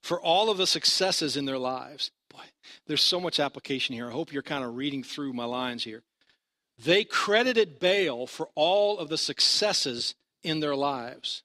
for all of the successes in their lives. There's so much application here. I hope you're kind of reading through my lines here. They credited Baal for all of the successes in their lives.